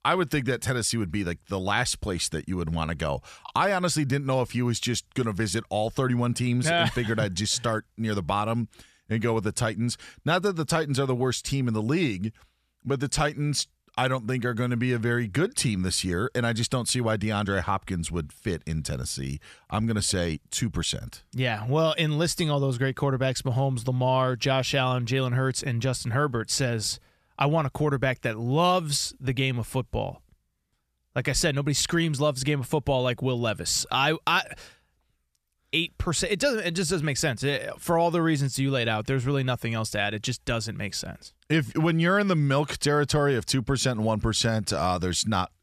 I would think that Tennessee would be like the last place that you would want to go. I honestly didn't know if he was just going to visit all 31 teams and figured I'd just start near the bottom and go with the Titans. Not that the Titans are the worst team in the league, but the Titans. I don't think are going to be a very good team this year, and I just don't see why DeAndre Hopkins would fit in Tennessee. I'm gonna say two percent. Yeah. Well, enlisting all those great quarterbacks, Mahomes, Lamar, Josh Allen, Jalen Hurts, and Justin Herbert says I want a quarterback that loves the game of football. Like I said, nobody screams loves the game of football like Will Levis. I I 8%. It doesn't it just doesn't make sense. It, for all the reasons you laid out, there's really nothing else to add. It just doesn't make sense. If when you're in the milk territory of 2% and 1%, uh, there's not